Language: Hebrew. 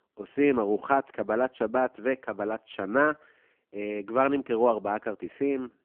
עושים ארוחת קבלת שבת וקבלת שנה. אה, כבר נמכרו ארבעה כרטיסים.